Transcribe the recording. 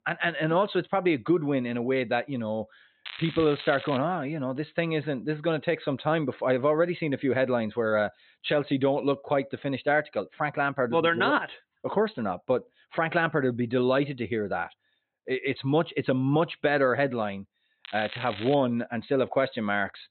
and and and also it's probably a good win in a way that you know people will start going, oh, you know this thing isn't. This is going to take some time." Before I've already seen a few headlines where uh, Chelsea don't look quite the finished article. Frank Lampard. No, well, they're would, not of course they're not but frank lampard would be delighted to hear that it's much it's a much better headline uh, to have won and still have question marks